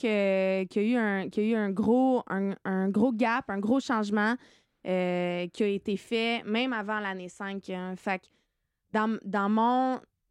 a eu, un, a eu un gros, un, un gros gap, un gros changement euh, qui a été fait même avant l'année 5. Hein. Fait que dans, dans mon